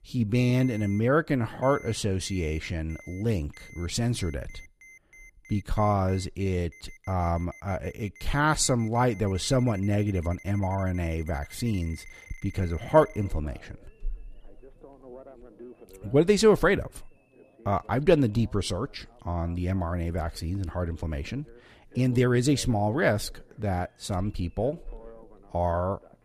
he banned an American Heart Association link or censored it because it um, uh, it cast some light that was somewhat negative on mrna vaccines because of heart inflammation. what are they so afraid of? Uh, i've done the deep research on the mrna vaccines and heart inflammation, and there is a small risk that some people are